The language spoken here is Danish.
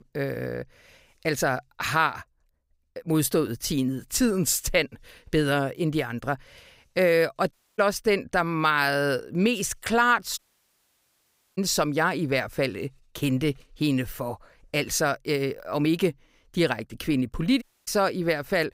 øh, altså har modstået tignet, tidens tand bedre end de andre. Øh, og vel også den, der meget mest klart slår an, som jeg i hvert fald kendte hende for. Altså, øh, om ikke direkte politisk så i hvert fald